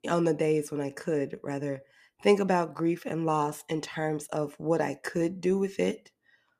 on the days when i could rather think about grief and loss in terms of what i could do with it